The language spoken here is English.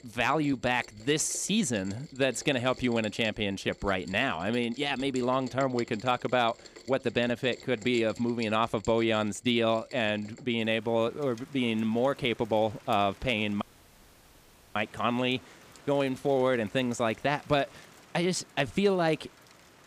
value back this season that's gonna help you win a championship right now. I mean, yeah, maybe long term we can talk about what the benefit could be of moving off of Bojan's deal and being able or being more capable of paying Mike Conley going forward and things like that. But I just I feel like